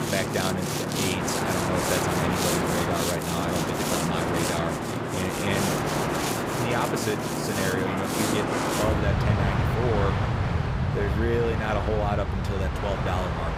back down into the eights. I don't know if that's on anybody's radar right now. I don't think it's on my radar. And and in the opposite scenario, you know if you get above that ten ninety four there's really not a whole lot up until that $12 mark